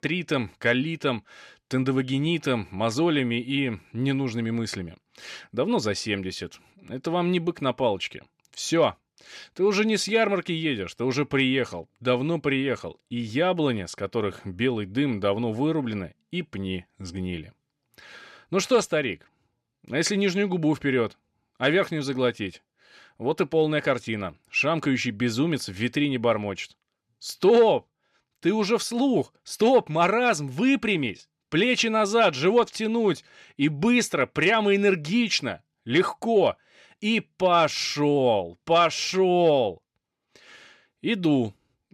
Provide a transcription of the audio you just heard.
колитом, тендовогенитом, мозолями и ненужными мыслями. Давно за 70. Это вам не бык на палочке. Все. Ты уже не с ярмарки едешь, ты уже приехал. Давно приехал. И яблони, с которых белый дым давно вырублены, и пни сгнили. Ну что, старик, а если нижнюю губу вперед, а верхнюю заглотить? Вот и полная картина. Шамкающий безумец в витрине бормочет. Стоп! Ты уже вслух! Стоп! Маразм! Выпрямись! Плечи назад, живот втянуть! И быстро, прямо энергично, легко! И пошел! Пошел! Иду.